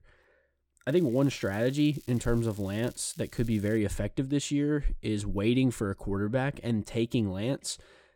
I think one strategy in terms of Lance that could be very effective this year is waiting for a quarterback and taking Lance.